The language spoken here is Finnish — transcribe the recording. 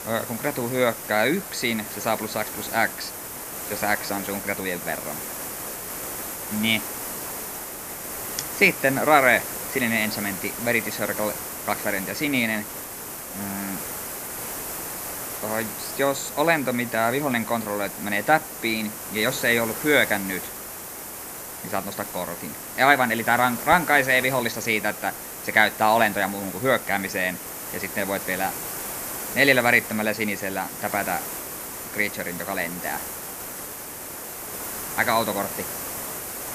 Kun kratu hyökkää yksin, se saa plus x plus x, jos x on sun kratujen verran. Ne. Sitten rare, sininen ensamentti, Verity circle, kaksi sininen. Mm jos olento, mitä vihollinen kontrolloi, menee täppiin, ja jos se ei ollut hyökännyt, niin saat nostaa kortin. aivan, eli tämä rankaisee vihollista siitä, että se käyttää olentoja muuhun kuin hyökkäämiseen, ja sitten voit vielä neljällä värittämällä sinisellä täpätä creaturein, joka lentää. Aika autokortti.